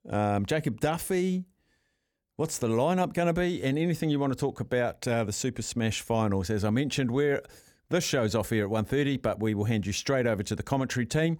Jacob Duffy. What's the lineup going to be? And anything you want to talk about uh, the Super Smash finals? As I mentioned, this show's off here at 1.30, but we will hand you straight over to the commentary team.